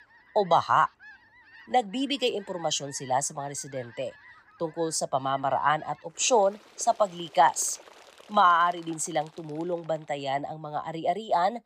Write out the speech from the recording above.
o baha. Nagbibigay impormasyon sila sa mga residente tungkol sa pamamaraan at opsyon sa paglikas. Maaari din silang tumulong bantayan ang mga ari-arian